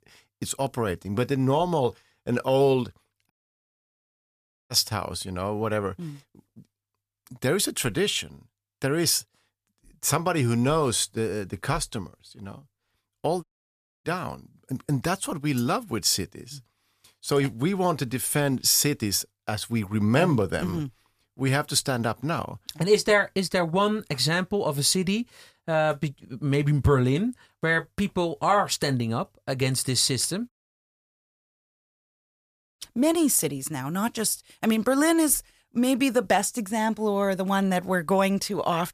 it's operating. But the normal an old guest house, you know whatever, mm. there is a tradition, there is somebody who knows the the customers, you know all that down, and, and that's what we love with cities. So if we want to defend cities as we remember them mm-hmm. we have to stand up now. And is there is there one example of a city uh be- maybe in Berlin where people are standing up against this system Many cities now not just I mean Berlin is maybe the best example or the one that we're going to